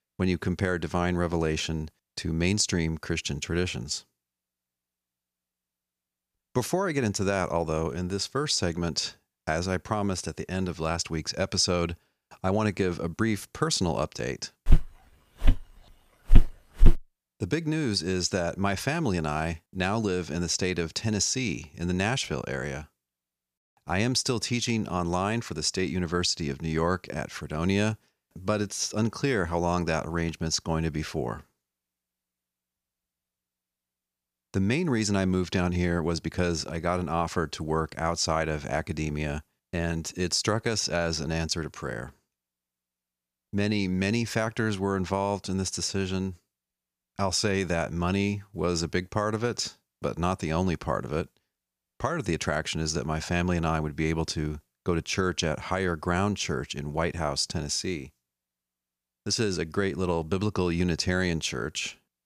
when you compare divine revelation to mainstream Christian traditions. Before I get into that, although, in this first segment, as I promised at the end of last week's episode, I want to give a brief personal update. The big news is that my family and I now live in the state of Tennessee in the Nashville area. I am still teaching online for the State University of New York at Fredonia, but it's unclear how long that arrangement's going to be for. The main reason I moved down here was because I got an offer to work outside of academia, and it struck us as an answer to prayer. Many many factors were involved in this decision. I'll say that money was a big part of it, but not the only part of it. Part of the attraction is that my family and I would be able to go to church at Higher Ground Church in White House, Tennessee. This is a great little biblical Unitarian church,